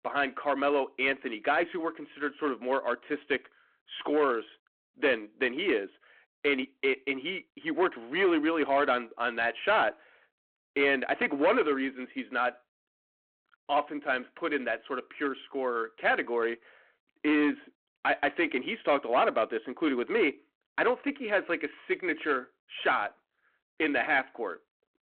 behind Carmelo Anthony, guys who were considered sort of more artistic scorers than than he is, and he and he, he worked really really hard on on that shot. And I think one of the reasons he's not oftentimes put in that sort of pure scorer category is I, I think, and he's talked a lot about this, including with me. I don't think he has like a signature shot in the half court.